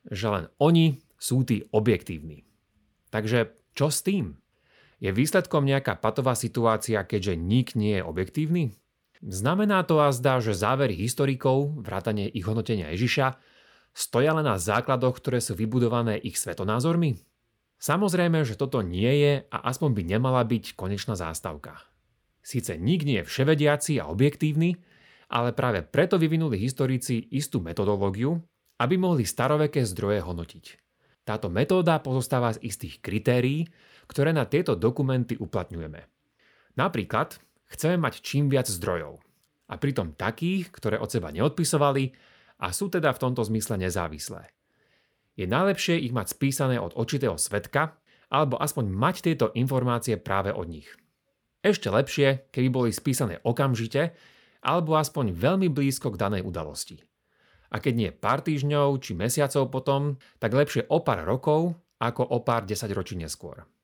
že len oni sú tí objektívni. Takže čo s tým? Je výsledkom nejaká patová situácia, keďže nikt nie je objektívny? Znamená to a zdá, že závery historikov, vrátanie ich hodnotenia Ježiša, stoja len na základoch, ktoré sú vybudované ich svetonázormi? Samozrejme, že toto nie je a aspoň by nemala byť konečná zástavka. Sice nik nie je vševediaci a objektívny, ale práve preto vyvinuli historici istú metodológiu, aby mohli staroveké zdroje hodnotiť. Táto metóda pozostáva z istých kritérií, ktoré na tieto dokumenty uplatňujeme. Napríklad, Chceme mať čím viac zdrojov, a pritom takých, ktoré od seba neodpisovali a sú teda v tomto zmysle nezávislé. Je najlepšie ich mať spísané od očitého svetka, alebo aspoň mať tieto informácie práve od nich. Ešte lepšie, keby boli spísané okamžite, alebo aspoň veľmi blízko k danej udalosti. A keď nie pár týždňov či mesiacov potom, tak lepšie o pár rokov, ako o pár desať ročí neskôr.